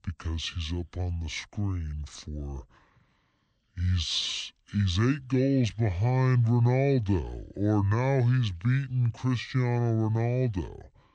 because he's up on the screen for. He's, he's eight goals behind ronaldo or now he's beaten cristiano ronaldo